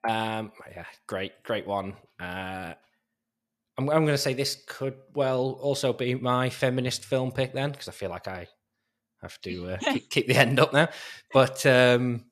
Great. Great one. Uh, I'm, I'm going to say this could well also be my feminist film pick then, because I feel like I have to uh, keep, keep the end up now. But um,